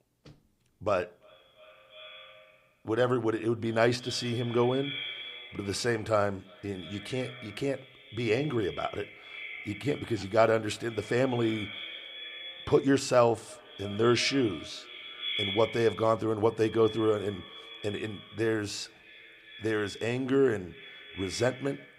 but. Whatever It would be nice to see him go in, but at the same time, you can't, you can't be angry about it. You can't because you got to understand the family, put yourself in their shoes and what they have gone through and what they go through. And, and, and there's, there's anger and resentment